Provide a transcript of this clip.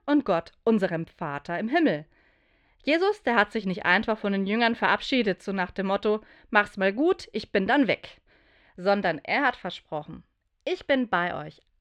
und Gott, unserem Vater im Himmel. Jesus, der hat sich nicht einfach von den Jüngern verabschiedet so nach dem Motto, mach's mal gut, ich bin dann weg, sondern er hat versprochen, ich bin bei euch